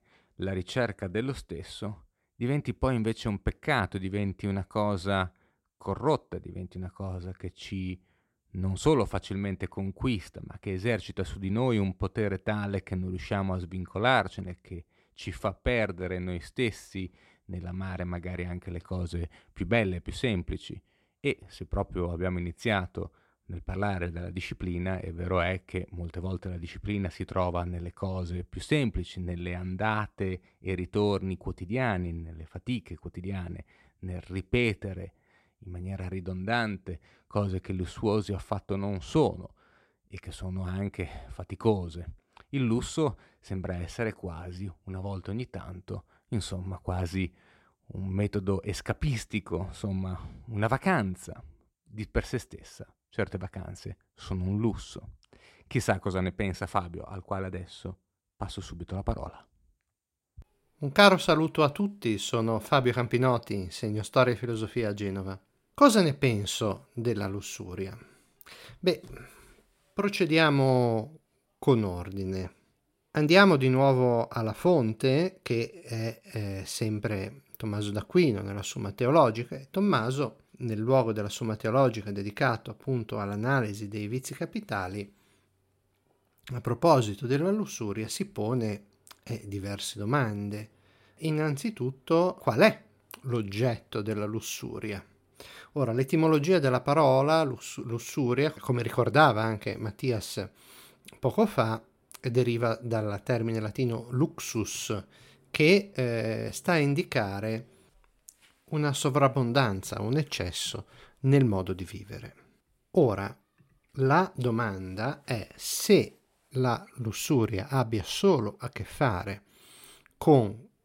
la ricerca dello stesso, diventi poi invece un peccato, diventi una cosa corrotta, diventi una cosa che ci non solo facilmente conquista, ma che esercita su di noi un potere tale che non riusciamo a svincolarcene, che ci fa perdere noi stessi nell'amare magari anche le cose più belle, più semplici. E se proprio abbiamo iniziato nel parlare della disciplina, è vero è che molte volte la disciplina si trova nelle cose più semplici, nelle andate e ritorni quotidiani, nelle fatiche quotidiane, nel ripetere in maniera ridondante cose che lussuosi affatto non sono e che sono anche faticose. Il lusso sembra essere quasi, una volta ogni tanto, insomma quasi... Un metodo escapistico, insomma, una vacanza di per sé stessa. Certe vacanze sono un lusso. Chissà cosa ne pensa Fabio, al quale adesso passo subito la parola. Un caro saluto a tutti, sono Fabio Campinotti, insegno storia e filosofia a Genova. Cosa ne penso della lussuria? Beh, procediamo con ordine. Andiamo di nuovo alla fonte che è eh, sempre... Tommaso d'Aquino, nella Summa Teologica, e Tommaso, nel luogo della Summa Teologica dedicato appunto all'analisi dei vizi capitali, a proposito della lussuria si pone eh, diverse domande. Innanzitutto, qual è l'oggetto della lussuria? Ora, l'etimologia della parola luss- lussuria, come ricordava anche Mattias poco fa, deriva dal termine latino luxus che eh, sta a indicare una sovrabbondanza, un eccesso nel modo di vivere. Ora, la domanda è se la lussuria abbia solo a che fare con